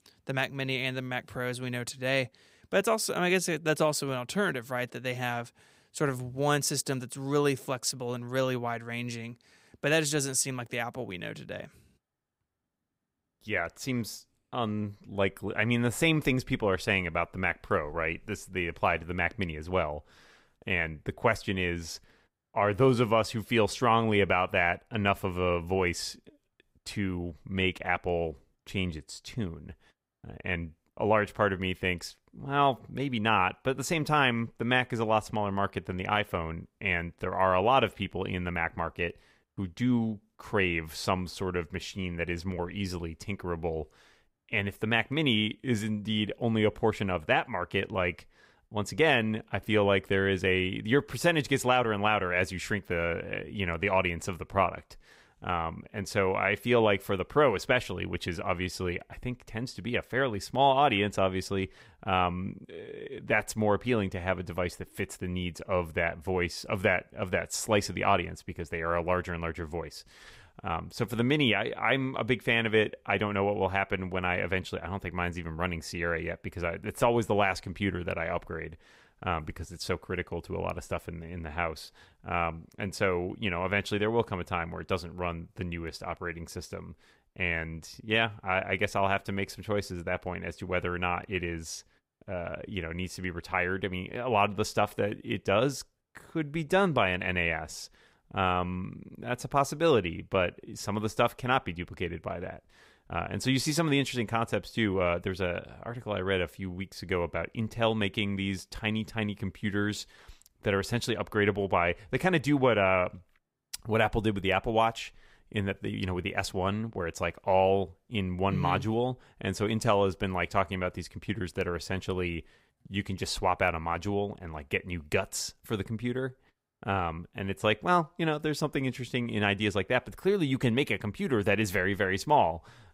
the Mac Mini and the Mac Pro as we know today. But it's also, I, mean, I guess, that's also an alternative, right? That they have sort of one system that's really flexible and really wide ranging, but that just doesn't seem like the Apple we know today. Yeah, it seems unlikely. I mean, the same things people are saying about the Mac Pro, right? This they apply to the Mac Mini as well. And the question is, are those of us who feel strongly about that enough of a voice to make Apple change its tune? And a large part of me thinks, well, maybe not. But at the same time, the Mac is a lot smaller market than the iPhone. And there are a lot of people in the Mac market who do crave some sort of machine that is more easily tinkerable. And if the Mac Mini is indeed only a portion of that market, like, once again i feel like there is a your percentage gets louder and louder as you shrink the you know the audience of the product um, and so i feel like for the pro especially which is obviously i think tends to be a fairly small audience obviously um, that's more appealing to have a device that fits the needs of that voice of that of that slice of the audience because they are a larger and larger voice um, so for the mini, I, I'm a big fan of it. I don't know what will happen when I eventually. I don't think mine's even running Sierra yet because I, it's always the last computer that I upgrade uh, because it's so critical to a lot of stuff in the in the house. Um, and so you know, eventually there will come a time where it doesn't run the newest operating system. And yeah, I, I guess I'll have to make some choices at that point as to whether or not it is, uh, you know, needs to be retired. I mean, a lot of the stuff that it does could be done by an NAS. Um, That's a possibility, but some of the stuff cannot be duplicated by that. Uh, and so you see some of the interesting concepts too. Uh, there's an article I read a few weeks ago about Intel making these tiny, tiny computers that are essentially upgradable by. They kind of do what uh, what Apple did with the Apple Watch, in that the you know with the S1 where it's like all in one mm-hmm. module. And so Intel has been like talking about these computers that are essentially you can just swap out a module and like get new guts for the computer. Um, and it's like well you know there's something interesting in ideas like that but clearly you can make a computer that is very very small